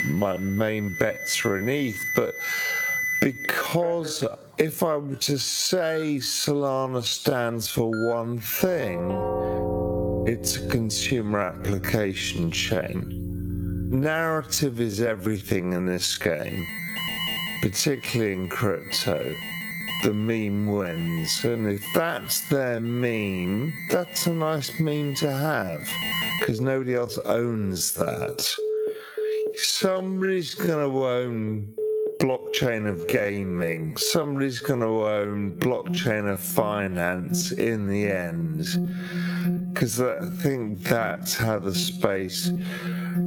my main bets are in ETH. But because if I were to say Solana stands for one thing. It's a consumer application chain. Narrative is everything in this game, particularly in crypto. The meme wins. And if that's their meme, that's a nice meme to have because nobody else owns that. Somebody's going to own blockchain of gaming. Somebody's going to own blockchain of finance in the end because I think that's how the space